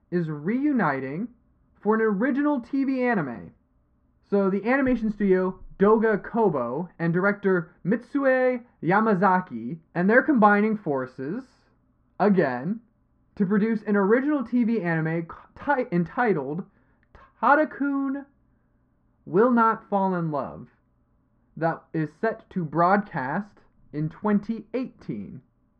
is reuniting for an original TV anime. So the animation studio. Doga Kobo and director Mitsue Yamazaki and they're combining forces again to produce an original TV anime t- entitled Tadakun Will Not Fall in Love that is set to broadcast in 2018.